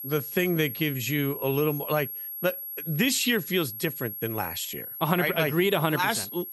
the thing that gives you a little more. Like, but this year feels different than last year. 100, right? like, agreed 100%. Last,